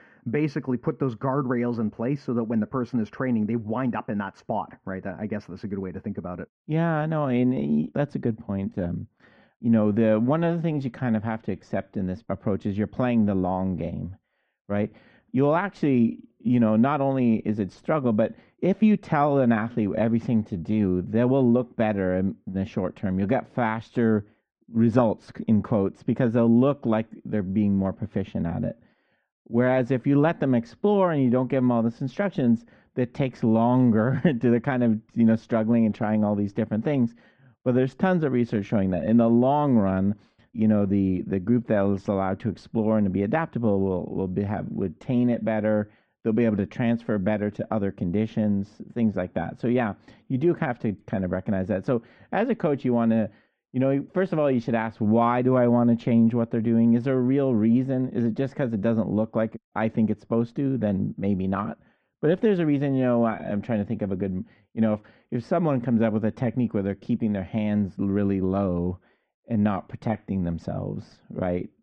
basically put those guardrails in place so that when the person is training they wind up in that spot right i guess that's a good way to think about it yeah i know and that's a good point um, you know the one of the things you kind of have to accept in this approach is you're playing the long game Right. You'll actually, you know, not only is it struggle, but if you tell an athlete everything to do, they will look better in the short term. You'll get faster results in quotes because they'll look like they're being more proficient at it. Whereas if you let them explore and you don't give them all this instructions, that takes longer to the kind of, you know, struggling and trying all these different things. But well, there's tons of research showing that in the long run you know the the group that is allowed to explore and to be adaptable will will be have retain it better they'll be able to transfer better to other conditions things like that so yeah you do have to kind of recognize that so as a coach you want to you know first of all you should ask why do i want to change what they're doing is there a real reason is it just cuz it doesn't look like i think it's supposed to then maybe not but if there's a reason you know I, i'm trying to think of a good you know if if someone comes up with a technique where they're keeping their hands really low and not protecting themselves, right?